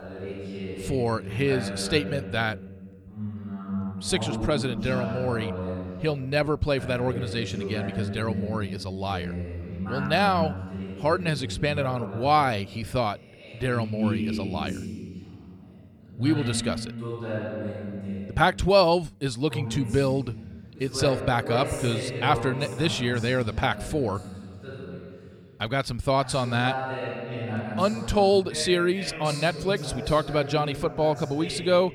for his statement that Sixers president Daryl Morey, he'll never play for that organization again because Daryl Morey is a liar. Well, now Harden has expanded on why he thought Daryl Morey is a liar. We will discuss it. The Pac 12 is looking to build itself back up because after ne- this year, they are the Pac 4. I've got some thoughts on that. Untold series on Netflix. We talked about Johnny Football a couple weeks ago.